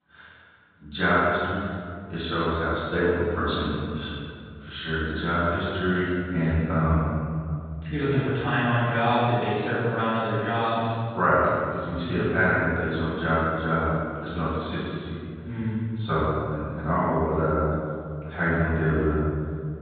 job history it shows how stable a person is for sure job history and um you're looking for time on job. Did they surf around other jobs? Right, because you see a pattern that they jump job from job. There's no consistency. Mm. So in, in our world, uh, how are you going to be able to,